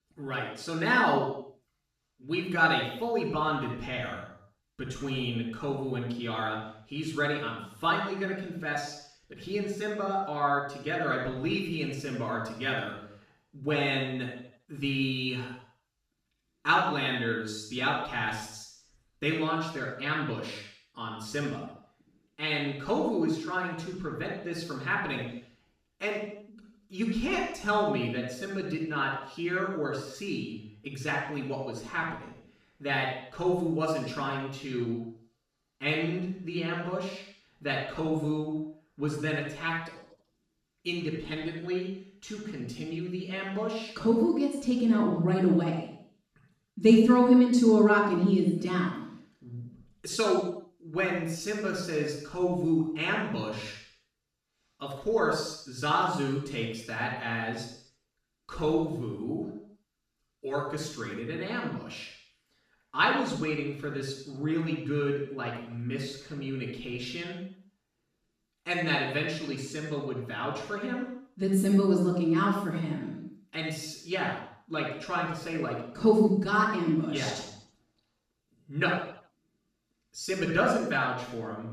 Right. So now we've got a fully bonded pair between Kovu and Kiara. He's ready. I'm finally going to confess, but he and Simba are together. I believe he and Simba are together when the Outlanders, the Outcasts, they launch their ambush. On Simba. And Kovu is trying to prevent this from happening. And you can't tell me that Simba did not hear or see exactly what was happening. That Kovu wasn't trying to end the ambush. That Kovu was then attacked independently to continue the ambush. Kovu gets taken out right away. They throw him into a rock and he is down. So when simba says kovu ambush of course zazu takes that as kovu orchestrated an ambush i was waiting for this really good like miscommunication and that eventually simba would vouch for him that simba was looking out for him and yeah like trying to say like kovu got ambushed yeah. no simba doesn't vouch for him